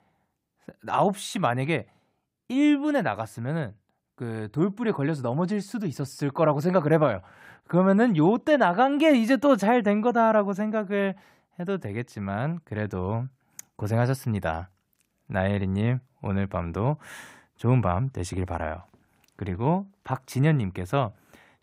9시 만약에 1분에 나갔으면은 그 돌부리에 걸려서 넘어질 수도 있었을 거라고 생각을 해봐요. 그러면은 요때 나간 게 이제 또잘된 거다라고 생각을 해도 되겠지만 그래도 고생하셨습니다. 나혜리님 오늘 밤도 좋은 밤 되시길 바라요. 그리고 박진현 님께서